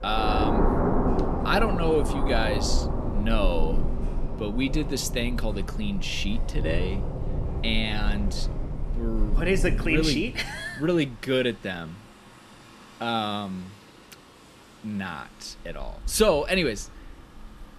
Um, I don't know if you guys know, but we did this thing called the clean sheet today, and we're what is a clean really, sheet? really good at them. Um. Not at all. So, anyways,